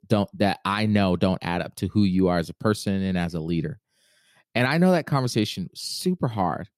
don't that i know don't add up to who you are as a person and as a leader and I know that conversation was super hard.